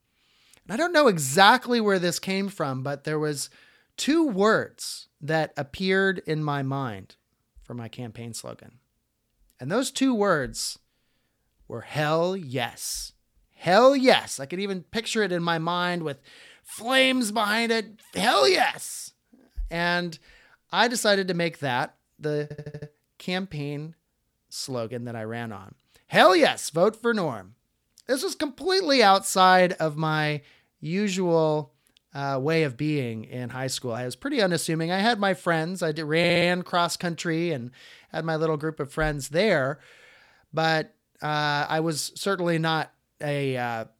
And I don't know exactly where this came from, but there was two words that appeared in my mind for my campaign slogan, and those two words were "hell yes, hell yes." I could even picture it in my mind with flames behind it. "Hell yes." and i decided to make that the campaign slogan that i ran on hell yes vote for norm this was completely outside of my usual uh, way of being in high school i was pretty unassuming i had my friends i ran cross country and had my little group of friends there but uh, i was certainly not a uh,